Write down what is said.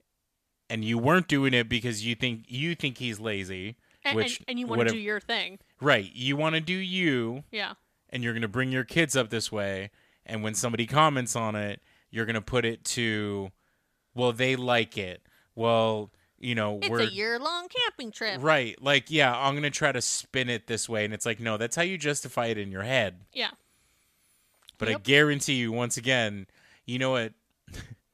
and you weren't doing it because you think you think he's lazy and, which and, and you want to do have, your thing right you want to do you yeah and you're gonna bring your kids up this way and when somebody comments on it you're gonna put it to well, they like it. Well, you know, it's we're, a year long camping trip, right? Like, yeah, I'm gonna try to spin it this way, and it's like, no, that's how you justify it in your head. Yeah. But yep. I guarantee you, once again, you know what?